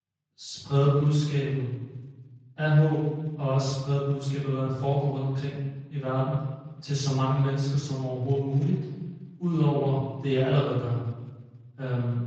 sprede budskabet af håb, og også sprede budskabet hvad der foregår rundt omkring i verden til så mange mennesker som overhovedet muligt, ud over det, jeg allerede gør. Um,